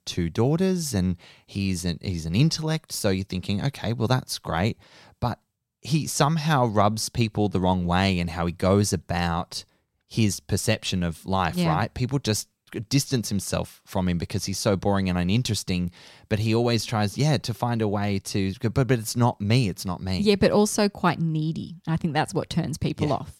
two daughters and he's an he's an intellect so you're thinking okay well that's great but he somehow rubs people the wrong way in how he goes about his perception of life yeah. right people just distance himself from him because he's so boring and uninteresting but he always tries yeah to find a way to but but it's not me it's not me yeah but also quite needy i think that's what turns people yeah. off